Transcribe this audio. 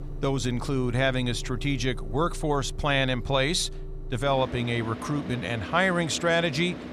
Those include having a strategic workforce plan in place, developing a recruitment and hiring strategy,